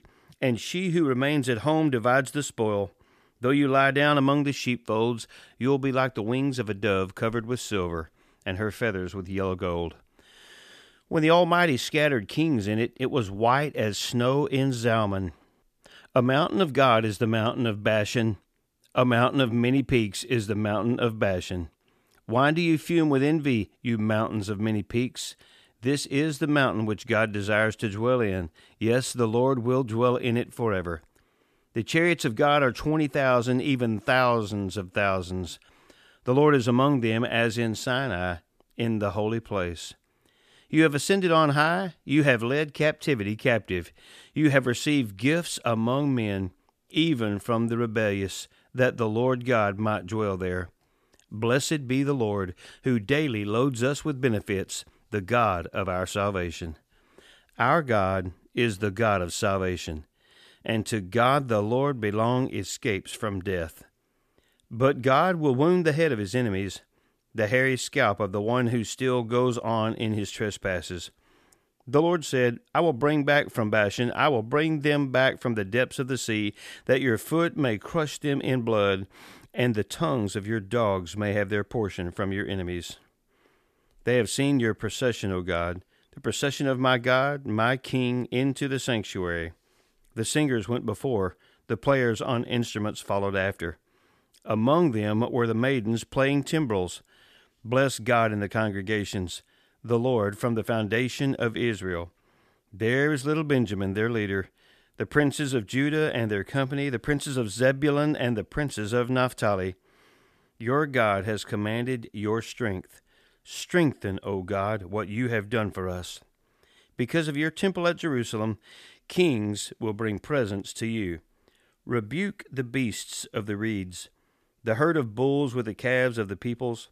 And she who remains at home divides the spoil. Though you lie down among the sheepfolds, you will be like the wings of a dove covered with silver, and her feathers with yellow gold. When the Almighty scattered kings in it, it was white as snow in Zalman. A mountain of God is the mountain of Bashan, a mountain of many peaks is the mountain of Bashan. Why do you fume with envy, you mountains of many peaks? This is the mountain which God desires to dwell in. Yes, the Lord will dwell in it forever. The chariots of God are twenty thousand, even thousands of thousands. The Lord is among them as in Sinai, in the holy place. You have ascended on high. You have led captivity captive. You have received gifts among men, even from the rebellious, that the Lord God might dwell there. Blessed be the Lord, who daily loads us with benefits. The God of our salvation. Our God is the God of salvation, and to God the Lord belong escapes from death. But God will wound the head of his enemies, the hairy scalp of the one who still goes on in his trespasses. The Lord said, I will bring back from Bashan, I will bring them back from the depths of the sea, that your foot may crush them in blood, and the tongues of your dogs may have their portion from your enemies. They have seen your procession, O God, the procession of my God, my King, into the sanctuary. The singers went before, the players on instruments followed after. Among them were the maidens playing timbrels. Bless God in the congregations, the Lord from the foundation of Israel. There is little Benjamin, their leader, the princes of Judah and their company, the princes of Zebulun and the princes of Naphtali. Your God has commanded your strength. Strengthen, O God, what you have done for us. Because of your temple at Jerusalem, kings will bring presents to you. Rebuke the beasts of the reeds, the herd of bulls with the calves of the peoples,